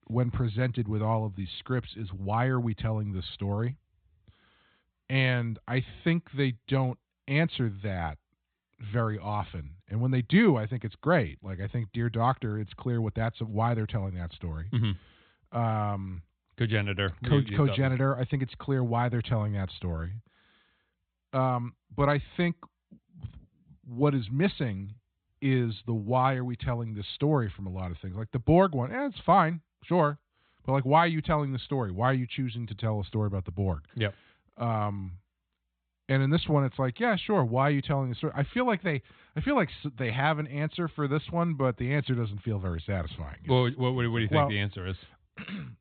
when presented with all of these scripts is why are we telling this story and i think they don't answer that very often and when they do i think it's great like i think dear doctor it's clear what that's why they're telling that story mm-hmm. um cogenitor cogenitor co- I think it's clear why they're telling that story um but I think what is missing is the why are we telling this story from a lot of things like the Borg one eh, it's fine sure but like why are you telling the story why are you choosing to tell a story about the Borg yep um and in this one it's like yeah sure why are you telling the story I feel like they I feel like they have an answer for this one but the answer doesn't feel very satisfying what, what, what, what do you think well, the answer is